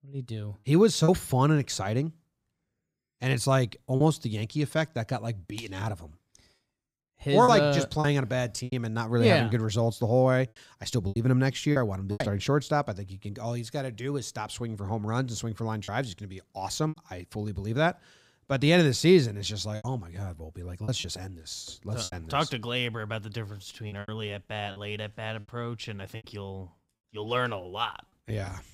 did he do? He was so fun and exciting, and it's like almost the Yankee effect that got like beaten out of him. His, or like uh, just playing on a bad team and not really yeah. having good results the whole way. I still believe in him next year. I want him to right. start shortstop. I think he can. All he's got to do is stop swinging for home runs and swing for line drives. He's going to be awesome. I fully believe that. But at the end of the season it's just like, oh my god, Volpe. Like, let's just end this. Let's talk, end. this. Talk to Glaber about the difference between early at bat, late at bat approach, and I think you'll you'll learn a lot. Yeah,